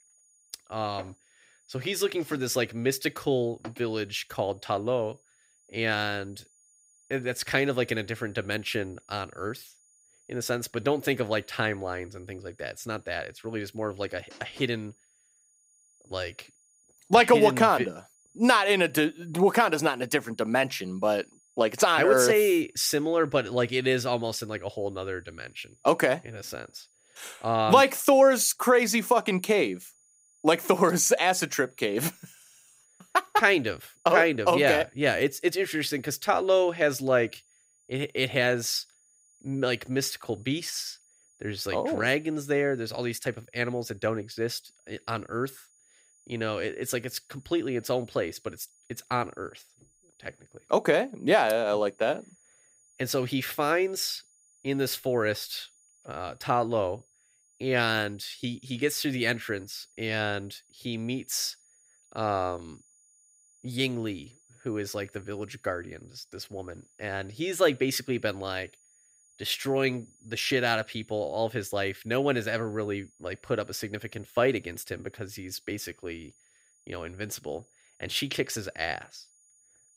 so he's looking for this like mystical village called Talo and that's kind of like in a different dimension on earth. In a sense, but don't think of like timelines and things like that. It's not that. It's really just more of like a, a hidden, like, like a Wakanda. Vi- not in a di- Wakanda not in a different dimension, but like it's on. I Earth. would say similar, but like it is almost in like a whole other dimension. Okay, in a sense, uh, like Thor's crazy fucking cave, like Thor's acid trip cave. kind of, kind oh, of, okay. yeah, yeah. It's it's interesting because Talo has like it, it has like mystical beasts there's like oh. dragons there there's all these type of animals that don't exist on earth you know it, it's like it's completely its own place but it's it's on earth technically okay yeah i like that and so he finds in this forest uh ta lo and he he gets through the entrance and he meets um ying li who is like the village guardian, this, this woman and he's like basically been like destroying the shit out of people all of his life. No one has ever really like put up a significant fight against him because he's basically, you know, invincible. And she kicks his ass.